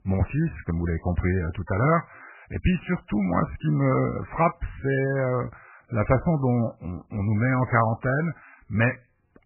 mon fils, comme vous l'avez compris euh, tout à l'heure. Et puis surtout, moi, ce qui me frappe, c'est la façon dont on, on nous met en quarantaine. Mais